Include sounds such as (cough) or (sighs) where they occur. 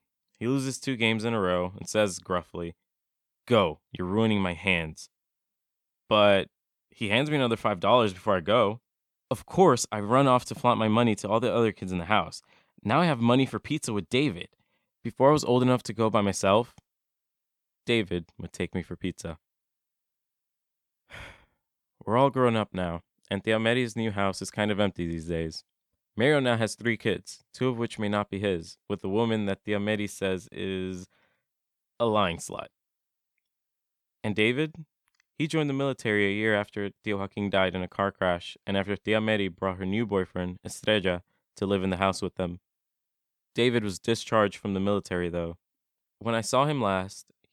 he loses two games in a row and says gruffly, "Go. You're ruining my hands." But he hands me another five dollars before I go. Of course, I run off to flaunt my money to all the other kids in the house. Now I have money for pizza with David. Before I was old enough to go by myself, David would take me for pizza. (sighs) We're all grown up now, and Tia Meri's new house is kind of empty these days. Mario now has three kids, two of which may not be his, with the woman that Tia Meri says is a lying slut. And David? He joined the military a year after Tio Joaquin died in a car crash, and after Tia Meri brought her new boyfriend, Estrella, to live in the house with them. David was discharged from the military, though. When I saw him last,